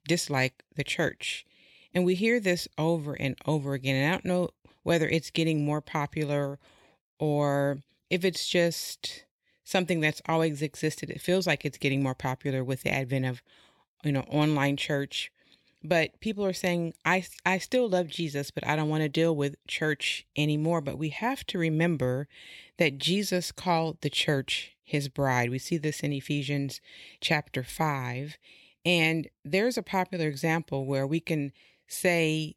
dislike the church. And we hear this over and over again. And I don't know whether it's getting more popular or if it's just. Something that's always existed, it feels like it's getting more popular with the advent of you know online church, but people are saying I, I still love Jesus, but I don't want to deal with church anymore, but we have to remember that Jesus called the church his bride. We see this in Ephesians chapter five, and there's a popular example where we can say